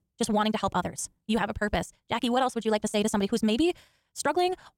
just wanting to help others you have a purpose jackie what else would you like to say to somebody who's maybe struggling